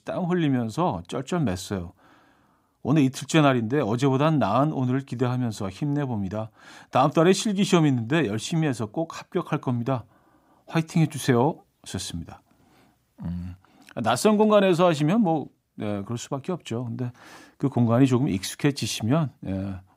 땀 흘리면서 쩔쩔맸어요. 오늘 이틀째 날인데 어제보다 나은 오늘을 기대하면서 힘내봅니다 다음 달에 실기 시험 있는데 열심히 해서 꼭 합격할 겁니다 화이팅 해주세요 좋습니다 음, 낯선 공간에서 하시면 뭐 예, 그럴 수밖에 없죠 근데 그 공간이 조금 익숙해지시면 예,